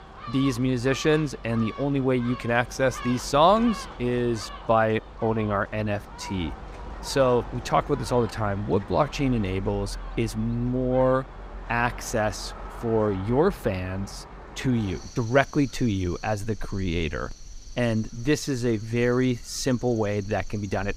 these musicians, and the only way you can access these songs is by owning our NFT. So, we talk about this all the time. What blockchain enables is more access for your fans. To you directly, to you as the creator. And this is a very simple way that can be done. It